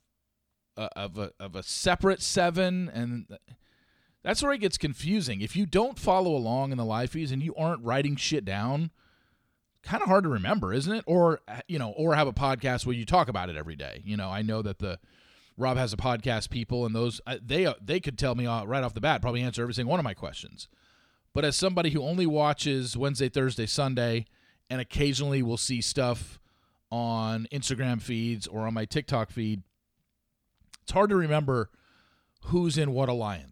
uh, of a of a separate seven and. That's where it gets confusing. If you don't follow along in the live feeds and you aren't writing shit down, kind of hard to remember, isn't it? Or you know, or have a podcast where you talk about it every day. You know, I know that the Rob has a podcast people and those they they could tell me right off the bat, probably answer everything one of my questions. But as somebody who only watches Wednesday, Thursday, Sunday and occasionally will see stuff on Instagram feeds or on my TikTok feed, it's hard to remember who's in what